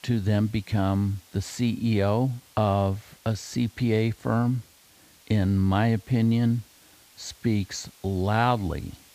to then become the CEO of a CPA firm, in my opinion, speaks loudly